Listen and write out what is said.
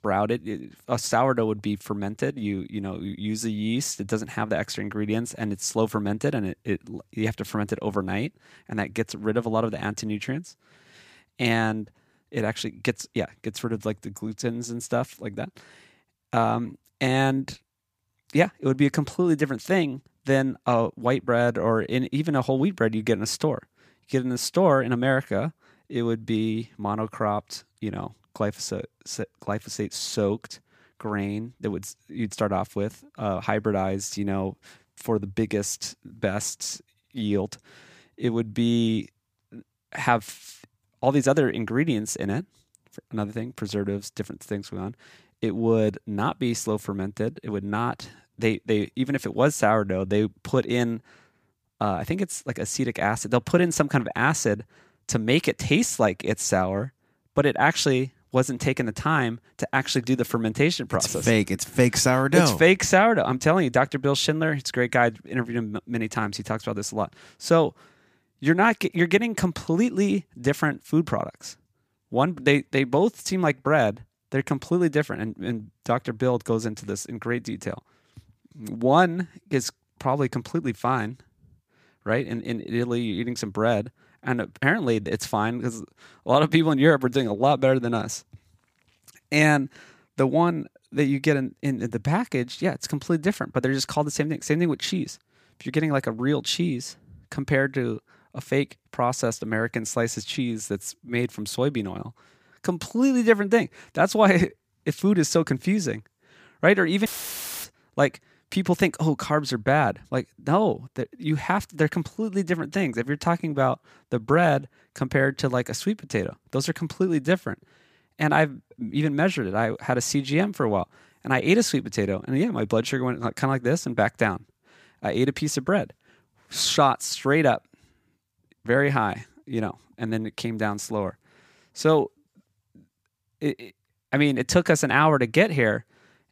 It, a sourdough would be fermented. You you know you use the yeast. It doesn't have the extra ingredients, and it's slow fermented, and it, it you have to ferment it overnight, and that gets rid of a lot of the anti nutrients, and. It actually gets, yeah, gets rid of like the gluten's and stuff like that, um, and yeah, it would be a completely different thing than a white bread or in, even a whole wheat bread you get in a store. You Get in a store in America, it would be monocropped, you know, glyphosate, glyphosate-soaked grain that would you'd start off with uh, hybridized, you know, for the biggest, best yield. It would be have all these other ingredients in it another thing preservatives different things going on, it would not be slow fermented it would not they they even if it was sourdough they put in uh, i think it's like acetic acid they'll put in some kind of acid to make it taste like it's sour but it actually wasn't taking the time to actually do the fermentation process it's fake it's fake sourdough it's fake sourdough i'm telling you dr bill schindler he's a great guy I've interviewed him many times he talks about this a lot so you're not you're getting completely different food products. One, they they both seem like bread. They're completely different. And, and Dr. Bild goes into this in great detail. One is probably completely fine, right? In in Italy, you're eating some bread, and apparently it's fine because a lot of people in Europe are doing a lot better than us. And the one that you get in, in the package, yeah, it's completely different. But they're just called the same thing. Same thing with cheese. If you're getting like a real cheese compared to a fake processed American slices of cheese that's made from soybean oil, completely different thing. That's why if food is so confusing, right? Or even like people think, oh, carbs are bad. Like no, that you have to, They're completely different things. If you're talking about the bread compared to like a sweet potato, those are completely different. And I've even measured it. I had a CGM for a while, and I ate a sweet potato, and yeah, my blood sugar went kind of like this and back down. I ate a piece of bread, shot straight up. Very high, you know, and then it came down slower, so it, it, I mean, it took us an hour to get here,